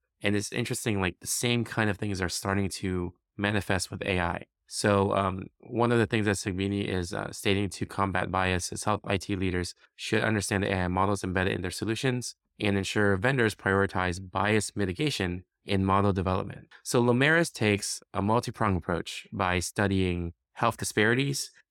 And it's interesting. Like the same kind of things are starting to manifest with AI. So, um, one of the things that Sigmini is uh, stating to combat bias is help IT leaders should understand the AI models embedded in their solutions and ensure vendors prioritize bias mitigation in model development. So Lomeris takes a multi-pronged approach by studying health disparities,